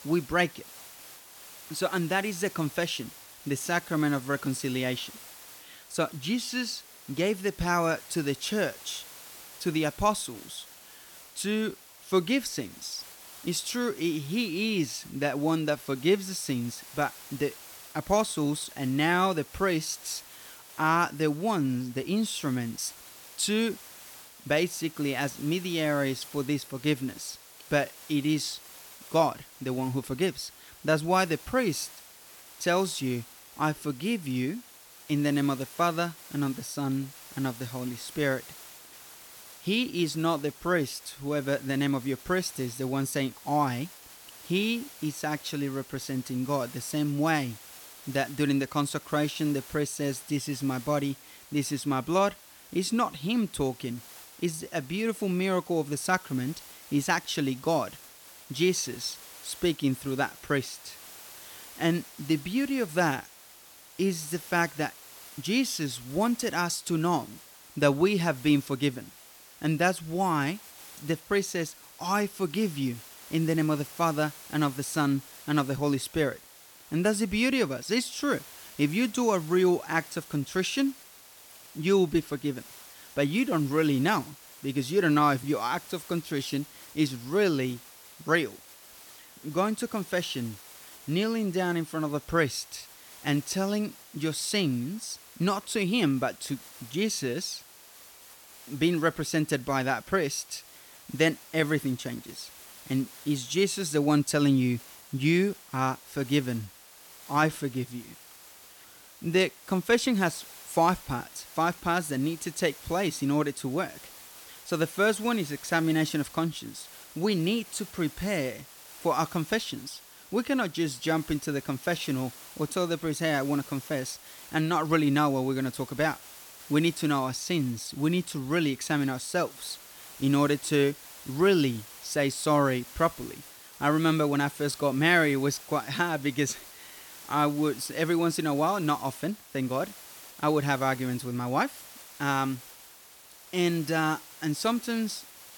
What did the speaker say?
we break it so and that is the confession the sacrament of reconciliation so jesus gave the power to the church to the apostles to forgive sins it's true he is that one that forgives the sins but the apostles and now the priests are the ones, the instruments, to basically, as mediators for this forgiveness. But it is God, the one who forgives. That's why the priest tells you, I forgive you in the name of the Father and of the Son and of the Holy Spirit. He is not the priest, whoever the name of your priest is, the one saying, I. He is actually representing God the same way. That during the consecration, the priest says, This is my body, this is my blood. It's not him talking. It's a beautiful miracle of the sacrament. It's actually God, Jesus, speaking through that priest. And the beauty of that is the fact that Jesus wanted us to know that we have been forgiven. And that's why the priest says, I forgive you in the name of the Father and of the Son and of the Holy Spirit. And that's the beauty of us. It's true. If you do a real act of contrition, you will be forgiven. But you don't really know because you don't know if your act of contrition is really real. Going to confession, kneeling down in front of a priest, and telling your sins, not to him, but to Jesus, being represented by that priest, then everything changes. And is Jesus the one telling you, you are forgiven? I forgive you. The confession has five parts, five parts that need to take place in order to work. So, the first one is examination of conscience. We need to prepare for our confessions. We cannot just jump into the confessional or tell the priest, hey, I want to confess, and not really know what we're going to talk about. We need to know our sins. We need to really examine ourselves in order to really say sorry properly. I remember when I first got married, it was quite hard because. I would every once in a while, not often, thank God, I would have arguments with my wife um, and uh, and sometimes